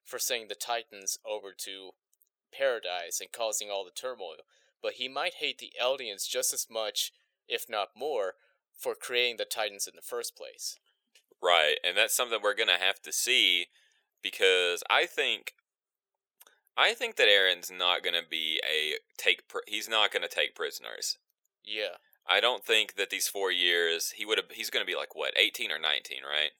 for sending the Titans over to Paradise and causing all the turmoil, but he might hate the Eldians just as much, if not more, for creating the Titans in the first place. Right, and that's something we're gonna have to see, because I think I think that Aaron's not gonna be a take. Pr- he's not gonna take prisoners. Yeah i don't think that these four years he would have he's gonna be like what 18 or 19 right